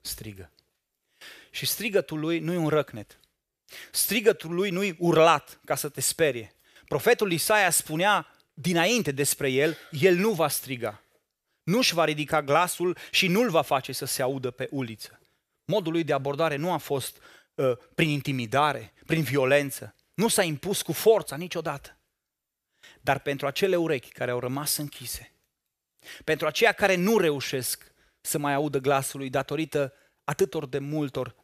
strigă. Și strigătul lui nu e un răcnet. Strigătul lui nu-i urlat ca să te sperie. Profetul Isaia spunea dinainte despre el, el nu va striga. Nu își va ridica glasul și nu-l va face să se audă pe uliță. Modul lui de abordare nu a fost prin intimidare, prin violență. Nu s-a impus cu forța niciodată. Dar pentru acele urechi care au rămas închise, pentru aceia care nu reușesc să mai audă glasul lui datorită atâtor de multor